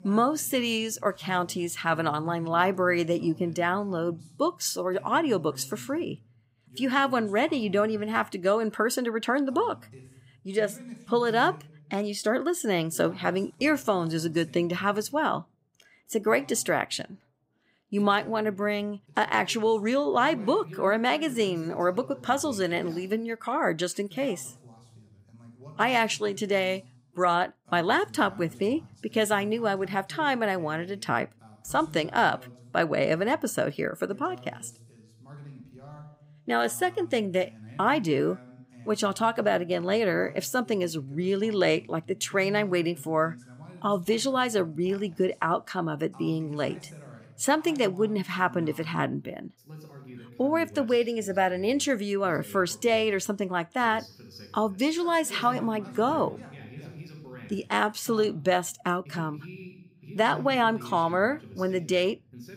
Most cities or counties have an online library that you can download books or audiobooks for free. If you have one ready, you don't even have to go in person to return the book. You just pull it up and you start listening. So having earphones is a good thing to have as well. It's a great distraction. You might want to bring an actual real live book or a magazine or a book with puzzles in it and leave it in your car just in case. I actually today brought my laptop with me because I knew I would have time and I wanted to type something up by way of an episode here for the podcast. Now, a second thing that I do, which I'll talk about again later, if something is really late, like the train I'm waiting for, I'll visualize a really good outcome of it being late. Something that wouldn't have happened if it hadn't been. Or if the waiting is about an interview or a first date or something like that, I'll visualize how it might go. The absolute best outcome. That way I'm calmer when the date,